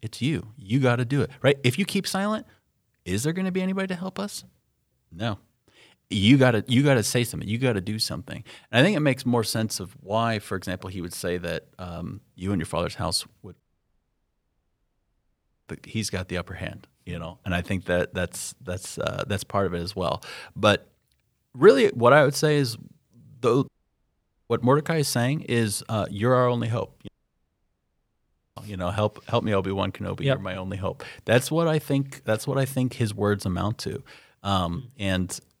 it's you. You gotta do it, right? If you keep silent, is there gonna be anybody to help us? No. You got to you got to say something. You got to do something. And I think it makes more sense of why for example he would say that um, you and your father's house w- the he's got the upper hand, you know. And I think that that's that's uh, that's part of it as well. But really what I would say is the, what Mordecai is saying is uh, you're our only hope. You style, you know, help help me Obi-Wan Kenobi, yep. you're my only hope. That's what I think that's what I think his words amount to. Um, and,